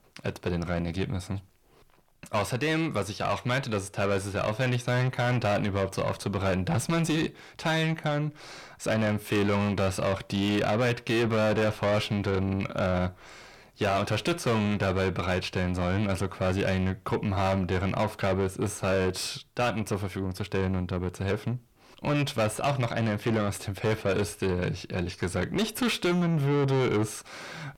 als bei den reinen Ergebnissen. Außerdem, was ich ja auch meinte, dass es teilweise sehr aufwendig sein kann, Daten überhaupt so aufzubereiten, dass man sie teilen kann, das ist eine Empfehlung, dass auch die Arbeitgeber der Forschenden äh, ja Unterstützung dabei bereitstellen sollen, also quasi eigene Gruppen haben, deren Aufgabe es ist, halt Daten zur Verfügung zu stellen und dabei zu helfen. Und was auch noch eine Empfehlung aus dem Paper ist, der ich ehrlich gesagt nicht zustimmen würde, ist,